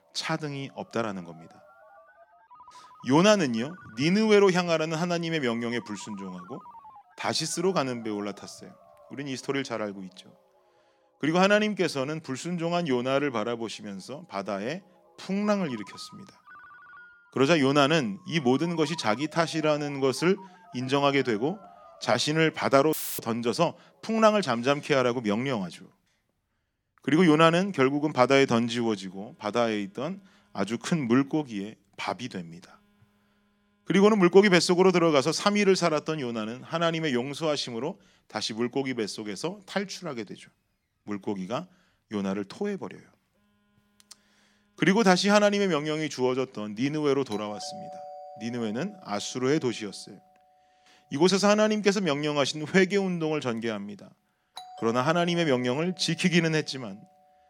차등이 없다라는 겁니다. 요나는요. 니느웨로 향하라는 하나님의 명령에 불순종하고 다시스로 가는 배에 올라탔어요. 우린 이 스토리를 잘 알고 있죠. 그리고 하나님께서는 불순종한 요나를 바라보시면서 바다에 풍랑을 일으켰습니다. 그러자 요나는 이 모든 것이 자기 탓이라는 것을 인정하게 되고 자신을 바다로 던져서 풍랑을 잠잠케 하라고 명령하죠. 그리고 요나는 결국은 바다에 던져지고 바다에 있던 아주 큰 물고기에 밥이 됩니다. 그리고는 물고기 뱃속으로 들어가서 3일을 살았던 요나는 하나님의 용서하심으로 다시 물고기 뱃속에서 탈출하게 되죠. 물고기가 요나를 토해 버려요. 그리고 다시 하나님의 명령이 주어졌던 니누에로 돌아왔습니다. 니누에는 아수르의 도시였어요. 이곳에서 하나님께서 명령하신 회개운동을 전개합니다. 그러나 하나님의 명령을 지키기는 했지만